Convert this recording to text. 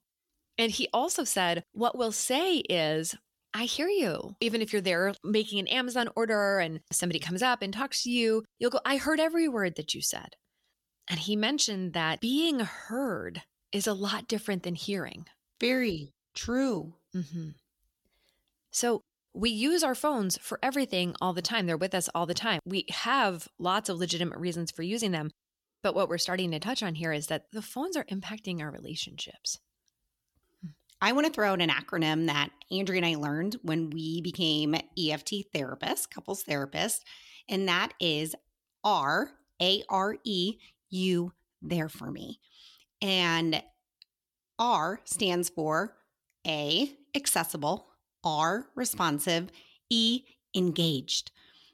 And he also said, what we'll say is, I hear you. Even if you're there making an Amazon order and somebody comes up and talks to you, you'll go, I heard every word that you said. And he mentioned that being heard is a lot different than hearing. Very true. Mm-hmm. So we use our phones for everything all the time. They're with us all the time. We have lots of legitimate reasons for using them. But what we're starting to touch on here is that the phones are impacting our relationships. I want to throw in an acronym that Andrea and I learned when we became EFT therapists, couples therapists, and that is R A R E you there for me and r stands for a accessible r responsive e engaged